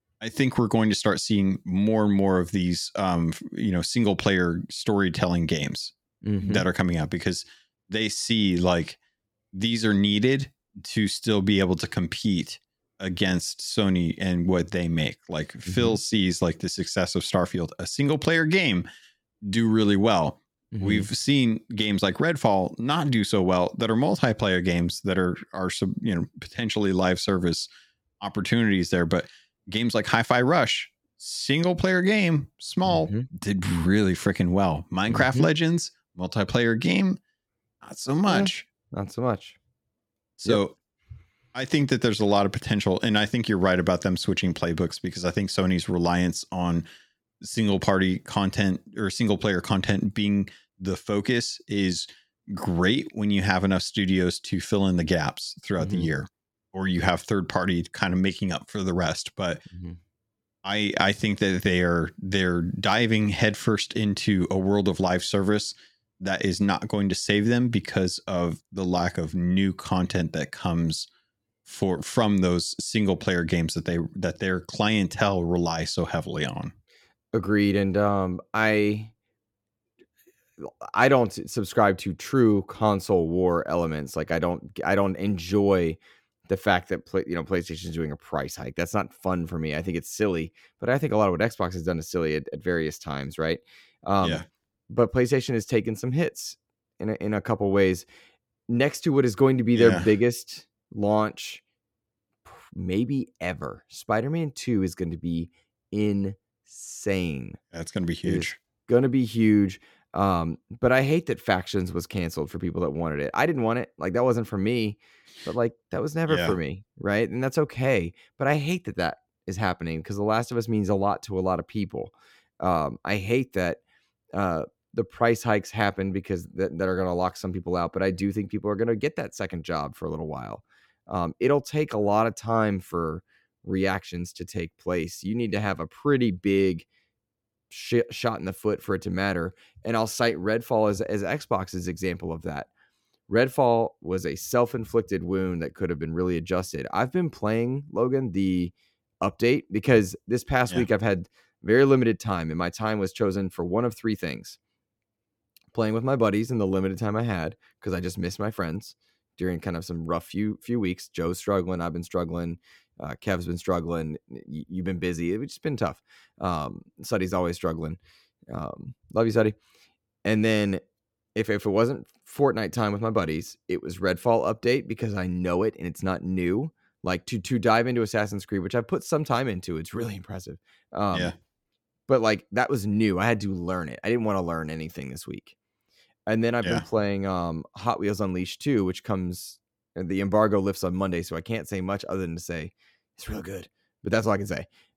I think we're going to start seeing more and more of these, um, you know, single player storytelling games mm-hmm. that are coming out because they see like these are needed to still be able to compete against Sony and what they make. Like, mm-hmm. Phil sees like the success of Starfield, a single player game, do really well. Mm-hmm. We've seen games like Redfall not do so well that are multiplayer games that are are some, you know potentially live service opportunities there, but games like Hi-Fi Rush, single player game, small, mm-hmm. did really freaking well. Minecraft mm-hmm. Legends, multiplayer game, not so much, yeah, not so much. So, yep. I think that there's a lot of potential, and I think you're right about them switching playbooks because I think Sony's reliance on single party content or single player content being the focus is great when you have enough studios to fill in the gaps throughout mm-hmm. the year or you have third party kind of making up for the rest but mm-hmm. I, I think that they are they're diving headfirst into a world of live service that is not going to save them because of the lack of new content that comes for from those single player games that they that their clientele rely so heavily on agreed and um i i don't subscribe to true console war elements like i don't i don't enjoy the fact that play you know playstation is doing a price hike that's not fun for me i think it's silly but i think a lot of what xbox has done is silly at, at various times right um, yeah. but playstation has taken some hits in a, in a couple of ways next to what is going to be their yeah. biggest launch p- maybe ever spider-man 2 is going to be in sane. that's gonna be huge. gonna be huge. Um, but I hate that factions was canceled for people that wanted it. I didn't want it. like that wasn't for me, but like that was never yeah. for me, right? And that's okay. But I hate that that is happening because the last of us means a lot to a lot of people. Um, I hate that uh, the price hikes happen because that that are gonna lock some people out. but I do think people are gonna get that second job for a little while. Um, it'll take a lot of time for. Reactions to take place. You need to have a pretty big sh- shot in the foot for it to matter. And I'll cite Redfall as, as Xbox's example of that. Redfall was a self-inflicted wound that could have been really adjusted. I've been playing Logan the update because this past yeah. week I've had very limited time, and my time was chosen for one of three things: playing with my buddies in the limited time I had because I just missed my friends during kind of some rough few few weeks. Joe's struggling. I've been struggling. Uh, Kev's been struggling. You've been busy, it's been tough. Um, Suddy's always struggling. Um, love you, Suddy. And then if if it wasn't Fortnite time with my buddies, it was Redfall update because I know it and it's not new. Like to to dive into Assassin's Creed, which I've put some time into. It's really impressive. Um yeah. But like that was new. I had to learn it. I didn't want to learn anything this week. And then I've yeah. been playing um Hot Wheels Unleashed 2, which comes and the embargo lifts on Monday, so I can't say much other than to say it's real good, but that's all I can say.